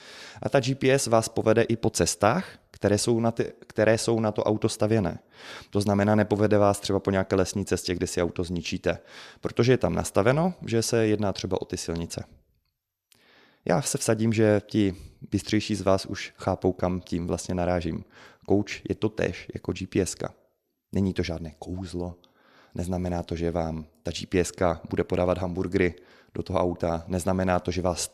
A ta GPS vás povede i po cestách, které jsou, na ty, které jsou na to auto stavěné. To znamená, nepovede vás třeba po nějaké lesní cestě, kde si auto zničíte. Protože je tam nastaveno, že se jedná třeba o ty silnice. Já se vsadím, že ti bystřejší z vás už chápou, kam tím vlastně narážím. Coach je to též jako GPSka. Není to žádné kouzlo. Neznamená to, že vám ta GPSka bude podávat hamburgery do toho auta. Neznamená to, že vás